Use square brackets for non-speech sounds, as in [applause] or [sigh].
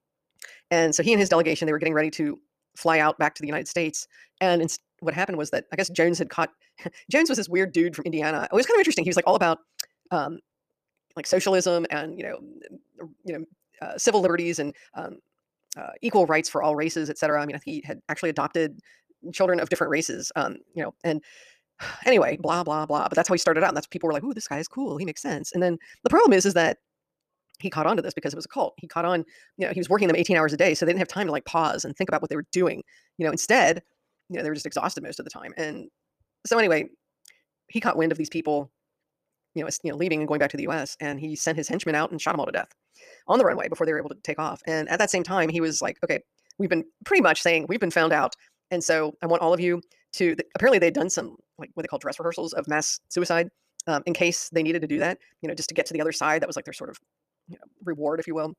and so he and his delegation they were getting ready to fly out back to the united states and inst- what happened was that i guess jones had caught [laughs] jones was this weird dude from indiana it was kind of interesting he was like all about um like socialism and you know you know uh, civil liberties and um, uh, equal rights for all races, et cetera. I mean, I think he had actually adopted children of different races, um, you know. And anyway, blah blah blah. But that's how he started out, and that's people were like, "Ooh, this guy is cool. He makes sense." And then the problem is, is that he caught on to this because it was a cult. He caught on you know he was working them 18 hours a day so they didn't have time to like pause and think about what they were doing you know instead you know they were just exhausted most of the time and so anyway he caught wind of these people you know as, you know leaving and going back to the US and he sent his henchmen out and shot them all to death on the runway before they were able to take off and at that same time he was like okay We've been pretty much saying we've been found out, and so I want all of you to. The, apparently, they had done some like what they call dress rehearsals of mass suicide um, in case they needed to do that. You know, just to get to the other side. That was like their sort of, you know, reward, if you will.